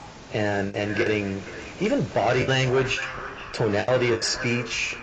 and, and getting even body language, tonality of speech,